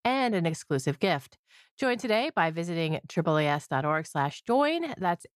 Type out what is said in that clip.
and an exclusive gift. Join today by visiting aaaas.org join. That's